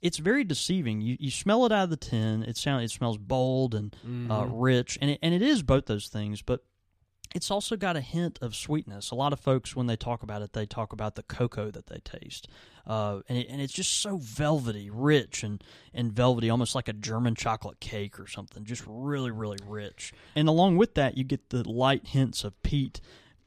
it's very deceiving. You you smell it out of the tin. It sounds it smells bold and mm-hmm. uh, rich, and it, and it is both those things. But. It's also got a hint of sweetness. A lot of folks, when they talk about it, they talk about the cocoa that they taste. Uh, and, it, and it's just so velvety, rich and, and velvety, almost like a German chocolate cake or something. Just really, really rich. And along with that, you get the light hints of peat